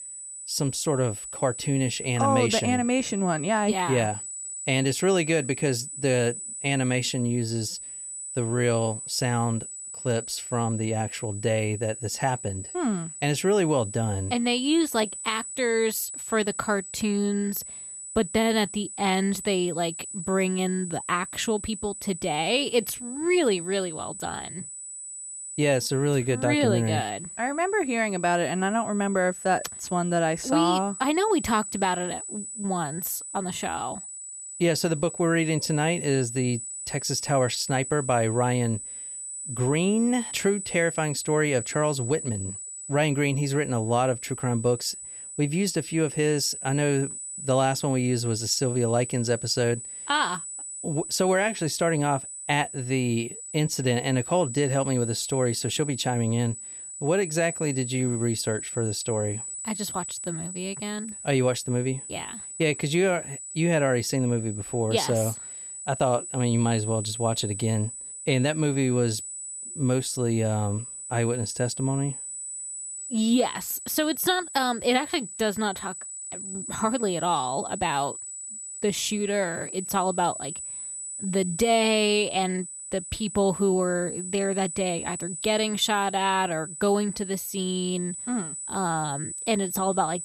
some sort of cartoonish animation oh, the animation one yeah, I- yeah yeah and it's really good because the animation uses the real sound clips from the actual day that this happened hmm. and it's really well done and they use like actors for the cartoons but then at the end they like bring in the actual people today it's really really well done yeah, it's a really good documentary. Really good. I remember hearing about it, and I don't remember if that's one that I saw. We, I know we talked about it once on the show. Yeah, so the book we're reading tonight is The Texas Tower Sniper by Ryan Green True Terrifying Story of Charles Whitman. Ryan Green, he's written a lot of true crime books. We've used a few of his. I know the last one we used was the Sylvia Likens episode. Ah. So we're actually starting off at the incident and nicole did help me with the story so she'll be chiming in what exactly did you research for the story i just watched the movie again oh you watched the movie yeah yeah because you are, you had already seen the movie before yes. so i thought i mean you might as well just watch it again and that movie was mostly um eyewitness testimony yes so it's not um it actually does not talk hardly at all about the shooter it's all about like the day and the people who were there that day, either getting shot at or going to the scene, mm. um, and it's all about